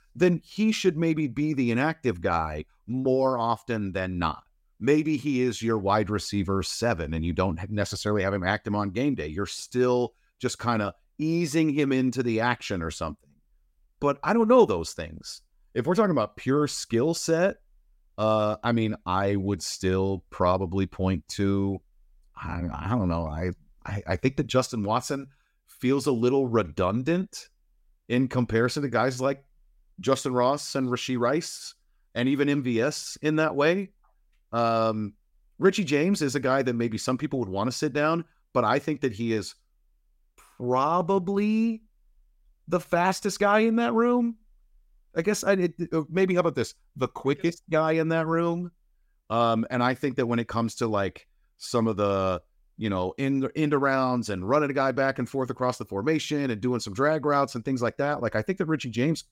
then he should maybe be the inactive guy more often than not maybe he is your wide receiver 7 and you don't necessarily have him act him on game day you're still just kind of easing him into the action or something but i don't know those things if we're talking about pure skill set uh i mean i would still probably point to i, I don't know I, I i think that Justin Watson feels a little redundant in comparison to guys like Justin Ross and Rashi Rice and even MVS in that way. Um, Richie James is a guy that maybe some people would want to sit down, but I think that he is probably the fastest guy in that room. I guess I maybe how about this? The quickest guy in that room. Um, and I think that when it comes to like some of the you know, in, in the rounds and running a guy back and forth across the formation and doing some drag routes and things like that. Like, I think that Richie James